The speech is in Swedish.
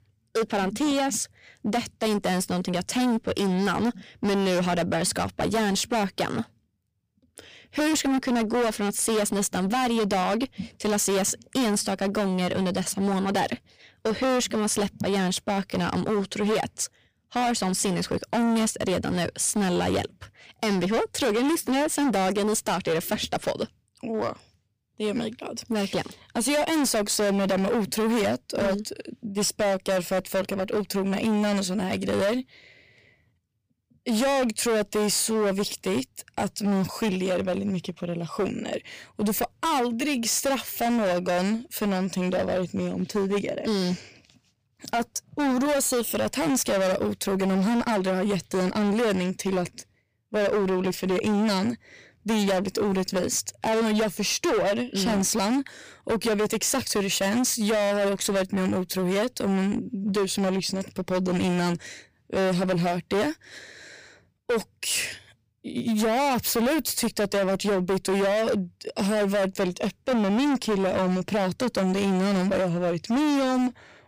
I parentes, Detta är inte ens någonting jag tänkt på innan men nu har det börjat skapa hjärnspöken. Hur ska man kunna gå från att ses nästan varje dag till att ses enstaka gånger under dessa månader? Och hur ska man släppa hjärnspökena om otrohet? Har sån sinnessjuk ångest redan nu? Snälla, hjälp. Mvh, trogen lyssnare sen dagen ni startade det första podd. Oh, det gör mig glad. Verkligen. Alltså jag har en sak är med det där med otrohet och mm. att det spökar för att folk har varit otrogna innan. och såna här grejer Jag tror att det är så viktigt att man skiljer väldigt mycket på relationer. och Du får aldrig straffa någon för någonting du har varit med om tidigare. Mm. Att oroa sig för att han ska vara otrogen om han aldrig har gett dig en anledning till att vara orolig för det innan det är jävligt orättvist. Även om jag förstår mm. känslan och jag vet exakt hur det känns. Jag har också varit med om otrohet. Du som har lyssnat på podden innan har väl hört det. Och jag har absolut tyckt att det har varit jobbigt. och Jag har varit väldigt öppen med min kille om och pratat om om det innan- om vad jag har varit med om.